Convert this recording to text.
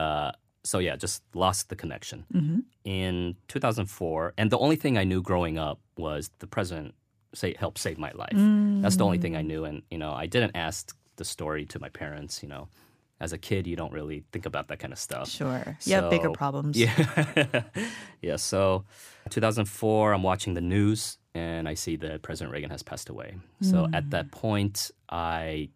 so yeah, just lost the connection mm-hmm. in two thousand four, and the only thing I knew growing up was the president say helped save my life. Mm-hmm. That's the only thing I knew, and you know I didn't ask the story to my parents. You know, as a kid, you don't really think about that kind of stuff. Sure, so, yeah, bigger problems. Yeah, yeah. So two thousand four, I'm watching the news, and I see that President Reagan has passed away. Mm. So at that point, I